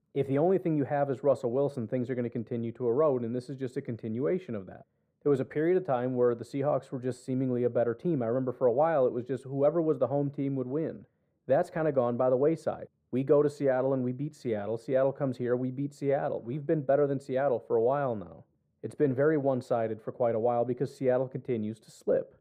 if the only thing you have is Russell Wilson, things are going to continue to erode, and this is just a continuation of that. It was a period of time where the Seahawks were just seemingly a better team. I remember for a while, it was just whoever was the home team would win. That's kind of gone by the wayside. We go to Seattle and we beat Seattle. Seattle comes here, we beat Seattle. We've been better than Seattle for a while now. It's been very one sided for quite a while because Seattle continues to slip.